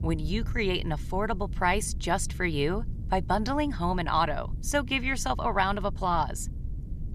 when you create an affordable price just for you by bundling home and auto. So give yourself a round of applause.